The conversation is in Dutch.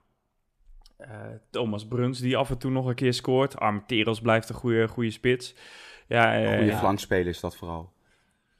Uh, Thomas Bruns die af en toe nog een keer scoort. Armenteros blijft een goede, goede spits. Ja, uh, goede ja. flankspeler is dat vooral.